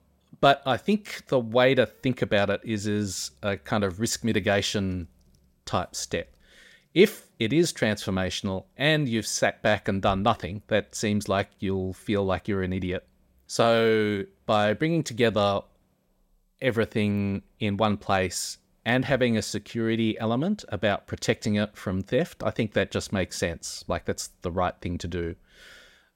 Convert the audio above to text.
but I think the way to think about it is, is a kind of risk mitigation type step. If it is transformational and you've sat back and done nothing, that seems like you'll feel like you're an idiot. So by bringing together everything in one place, and having a security element about protecting it from theft, I think that just makes sense. Like that's the right thing to do.